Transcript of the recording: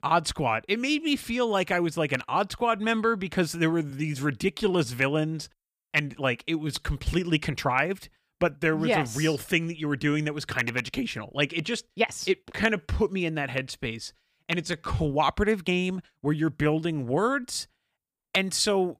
Odd Squad. It made me feel like I was like an Odd Squad member because there were these ridiculous villains and like it was completely contrived but there was yes. a real thing that you were doing that was kind of educational like it just yes it kind of put me in that headspace and it's a cooperative game where you're building words and so